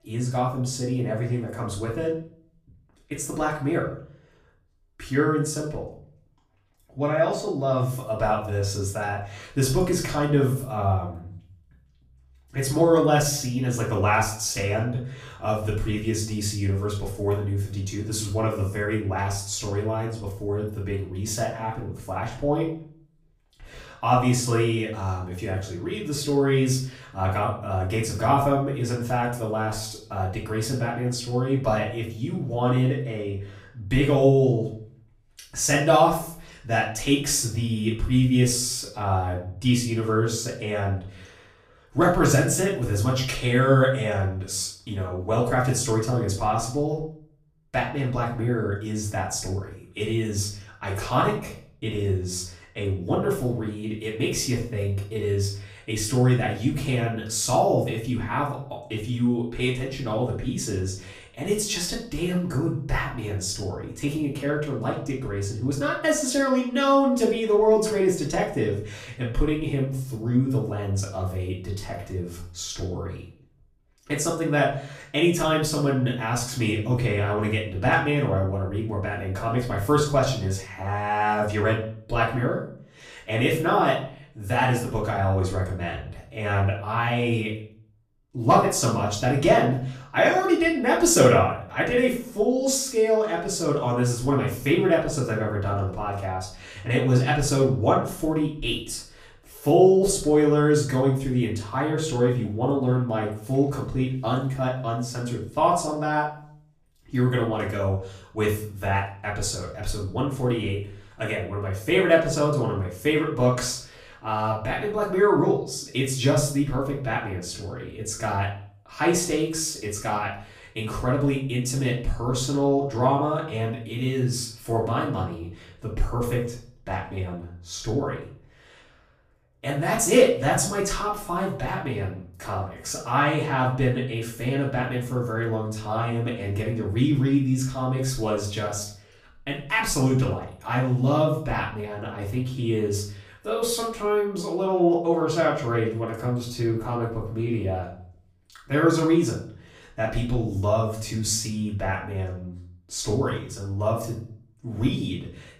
is Gotham City and everything that comes with it. It's the Black Mirror. Pure and simple. What I also love about this is that this book is kind of um it's more or less seen as like the last stand of the previous DC universe before the new 52. This is one of the very last storylines before the big reset happened with Flashpoint. Obviously, um, if you actually read the stories, uh, uh, Gates of Gotham is in fact the last uh, Dick Grayson Batman story. But if you wanted a big old send off that takes the previous uh, DC universe and represents it with as much care and you know well crafted storytelling as possible, Batman Black Mirror is that story. It is iconic it is a wonderful read it makes you think it is a story that you can solve if you, have, if you pay attention to all the pieces and it's just a damn good batman story taking a character like dick grayson who is not necessarily known to be the world's greatest detective and putting him through the lens of a detective story it's something that anytime someone asks me, okay, I want to get into Batman or I want to read more Batman comics, my first question is Have you read Black Mirror? And if not, that is the book I always recommend. And I. Love it so much that again, I already did an episode on it. I did a full scale episode on this. It's one of my favorite episodes I've ever done on the podcast. And it was episode 148. Full spoilers going through the entire story. If you want to learn my full, complete, uncut, uncensored thoughts on that. You're going to want to go with that episode, episode 148. Again, one of my favorite episodes, one of my favorite books. Uh, Batman Black Mirror Rules. It's just the perfect Batman story. It's got high stakes, it's got incredibly intimate personal drama, and it is, for my money, the perfect Batman story. And that's it. That's my top five Batman comics. I have been a fan of Batman for a very long time, and getting to reread these comics was just an absolute delight. I love Batman. I think he is, though sometimes a little oversaturated when it comes to comic book media, there is a reason that people love to see Batman stories and love to. Read